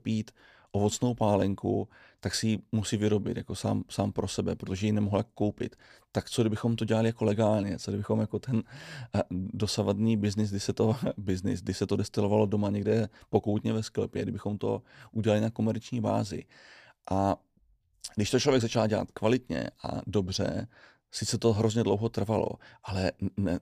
pít ovocnou pálenku, tak si ji musí vyrobit jako sám, sám pro sebe, protože ji nemohl koupit. Tak co kdybychom to dělali jako legálně, co kdybychom jako ten dosavadní biznis, kdy, se to, biznis, kdy se to destilovalo doma někde pokoutně ve sklepě, kdybychom to udělali na komerční bázi. A když to člověk začal dělat kvalitně a dobře, sice to hrozně dlouho trvalo, ale